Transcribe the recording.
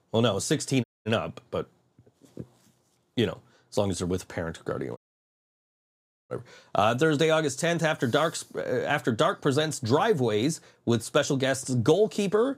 Well, no, 16 and up, but, you know, as long as they're with a parent or guardian or whatever. Uh, Thursday, August 10th, after Dark, after Dark presents Driveways with special guests Goalkeeper,